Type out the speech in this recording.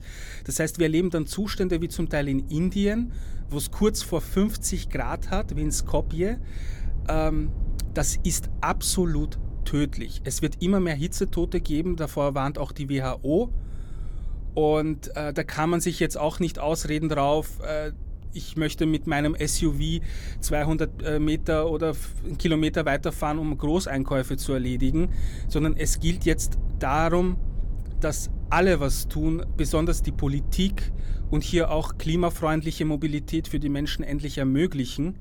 Das heißt, wir leben dann Zustände wie zum Teil in Indien, wo es kurz vor 50 Grad hat, wie in Skopje. Ähm, das ist absolut tödlich. Es wird immer mehr Hitzetote geben. Davor warnt auch die WHO. Und äh, da kann man sich jetzt auch nicht ausreden drauf, äh, ich möchte mit meinem SUV 200 Meter oder einen Kilometer weiterfahren, um Großeinkäufe zu erledigen, sondern es gilt jetzt darum, dass alle was tun, besonders die Politik und hier auch klimafreundliche Mobilität für die Menschen endlich ermöglichen.